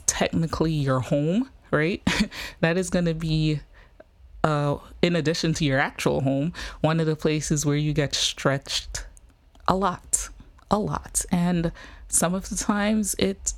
technically your home right that is gonna be uh in addition to your actual home one of the places where you get stretched a lot a lot and some of the times it